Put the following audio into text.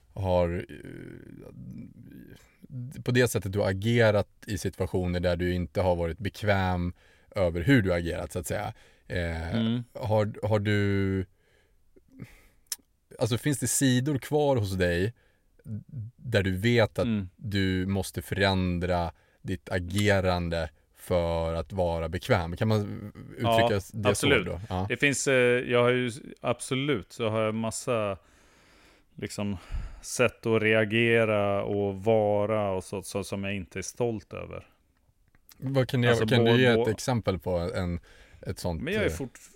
har på det sättet du har agerat i situationer där du inte har varit bekväm över hur du har agerat så att säga eh, mm. har, har du Alltså finns det sidor kvar hos dig där du vet att mm. du måste förändra Ditt agerande För att vara bekväm Kan man uttrycka ja, det absolut. så? absolut. Ja. Det finns, jag har ju Absolut, så har jag massa Liksom Sätt att reagera och vara och sånt så, som jag inte är stolt över. Vad kan, jag, alltså kan du ge ett och, exempel på? En, ett sånt? Men jag är fort,